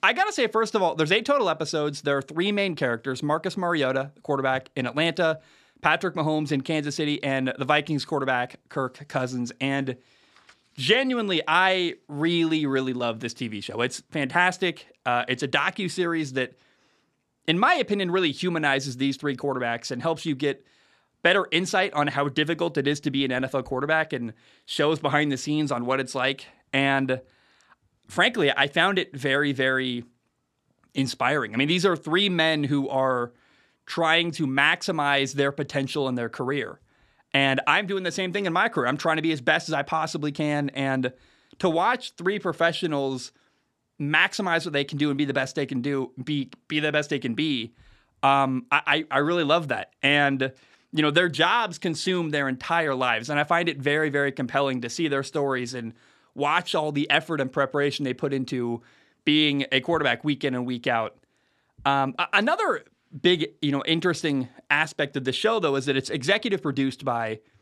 i gotta say first of all there's eight total episodes there are three main characters marcus mariota the quarterback in atlanta patrick mahomes in kansas city and the vikings quarterback kirk cousins and genuinely i really really love this tv show it's fantastic uh, it's a docu-series that in my opinion really humanizes these three quarterbacks and helps you get better insight on how difficult it is to be an nfl quarterback and shows behind the scenes on what it's like and frankly i found it very very inspiring i mean these are three men who are trying to maximize their potential in their career. And I'm doing the same thing in my career. I'm trying to be as best as I possibly can. And to watch three professionals maximize what they can do and be the best they can do, be be the best they can be, um I, I really love that. And, you know, their jobs consume their entire lives. And I find it very, very compelling to see their stories and watch all the effort and preparation they put into being a quarterback week in and week out. Um, another Big, you know, interesting aspect of the show though is that it's executive produced by